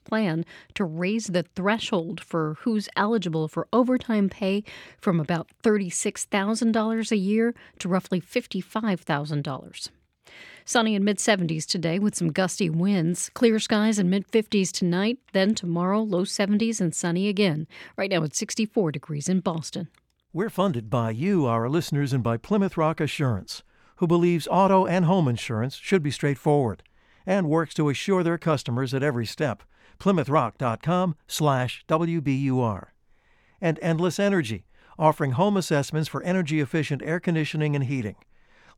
plan to raise the threshold for who's eligible for overtime pay from about $36,000 a year to roughly $55,000. Sunny in mid 70s today with some gusty winds. Clear skies and mid 50s tonight, then tomorrow, low 70s and sunny again. Right now it's 64 degrees in Boston. We're funded by you our listeners and by Plymouth Rock Assurance who believes auto and home insurance should be straightforward and works to assure their customers at every step plymouthrock.com/wbur and Endless Energy offering home assessments for energy efficient air conditioning and heating